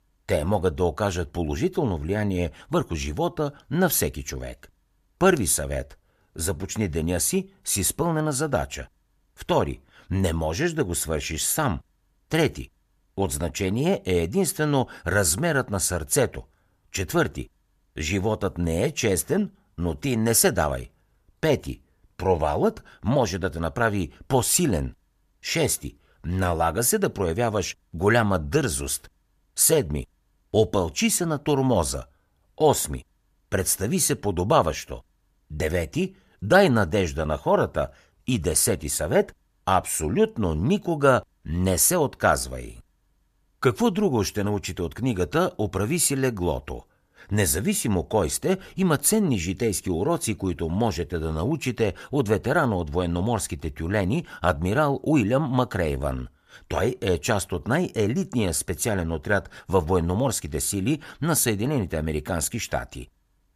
Те могат да окажат положително влияние върху живота на всеки човек. Първи съвет започни деня си с изпълнена задача. Втори не можеш да го свършиш сам. Трети от значение е единствено размерът на сърцето. Четвърти. Животът не е честен, но ти не се давай. Пети. Провалът може да те направи по-силен. Шести. Налага се да проявяваш голяма дързост. Седми. Опълчи се на тормоза. Осми. Представи се подобаващо. Девети. Дай надежда на хората. И десети. Съвет. Абсолютно никога не се отказвай. Какво друго ще научите от книгата «Оправи си леглото»? Независимо кой сте, има ценни житейски уроци, които можете да научите от ветерана от военноморските тюлени, адмирал Уилям Макрейван. Той е част от най-елитния специален отряд в военноморските сили на Съединените Американски щати.